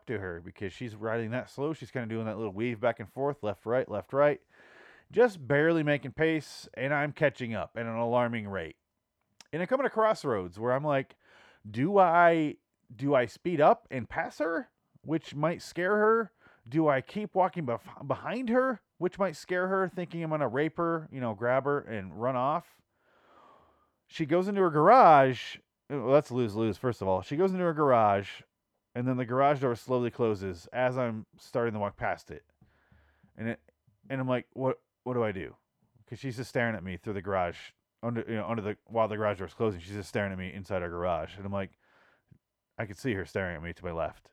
to her because she's riding that slow she's kind of doing that little weave back and forth left right left right just barely making pace and i'm catching up at an alarming rate and i'm coming to crossroads where i'm like do i do i speed up and pass her which might scare her do i keep walking bef- behind her which might scare her, thinking I'm gonna rape her, you know, grab her and run off. She goes into her garage. Well, that's lose lose. First of all, she goes into her garage, and then the garage door slowly closes as I'm starting to walk past it, and it, and I'm like, what, what do I do? Because she's just staring at me through the garage under, you know, under the while the garage door is closing, she's just staring at me inside her garage, and I'm like, I could see her staring at me to my left.